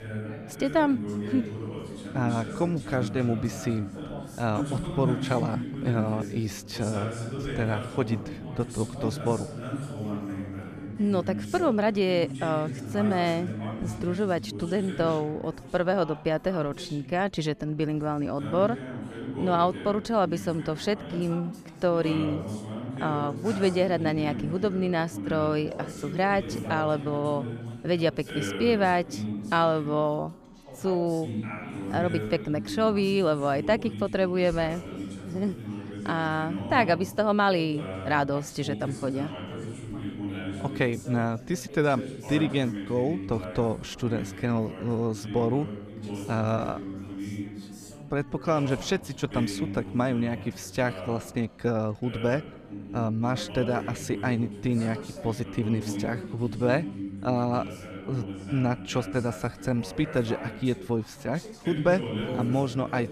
ste tam. A komu každému by si odporúčala ísť, teda chodiť do tohto zboru? No tak v prvom rade chceme združovať študentov od 1. do 5. ročníka, čiže ten bilingválny odbor. No a odporúčala by som to všetkým, ktorí uh, buď vedia hrať na nejaký hudobný nástroj a chcú hrať, alebo vedia pekne spievať, alebo chcú robiť pekné kšovy, lebo aj takých potrebujeme. a tak, aby z toho mali radosť, že tam chodia. OK, ty si teda dirigentkou tohto študentského zboru. Predpokladám, že všetci, čo tam sú, tak majú nejaký vzťah vlastne k hudbe. Máš teda asi aj ty nejaký pozitívny vzťah k hudbe. Na čo teda sa chcem spýtať, že aký je tvoj vzťah k hudbe a možno aj